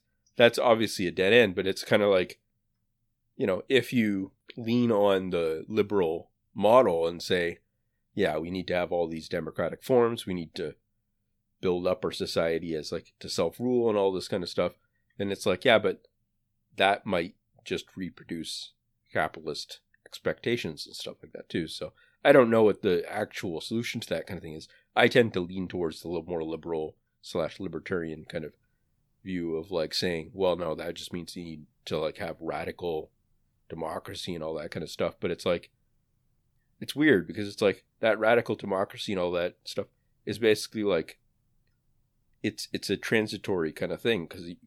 that's obviously a dead end but it's kind of like you know, if you lean on the liberal model and say, yeah, we need to have all these democratic forms, we need to build up our society as like to self rule and all this kind of stuff. And it's like, yeah, but that might just reproduce capitalist expectations and stuff like that, too. So I don't know what the actual solution to that kind of thing is. I tend to lean towards the more liberal slash libertarian kind of view of like saying, well, no, that just means you need to like have radical democracy and all that kind of stuff but it's like it's weird because it's like that radical democracy and all that stuff is basically like it's it's a transitory kind of thing because